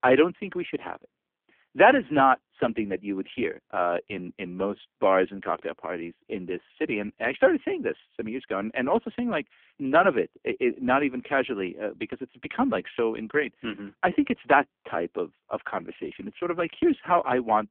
i don't think we should have it that is not something that you would hear uh, in, in most bars and cocktail parties in this city. And I started saying this some years ago, and, and also saying like none of it, it not even casually, uh, because it's become like so ingrained. Mm-hmm. I think it's that type of, of conversation. It's sort of like, here's how I want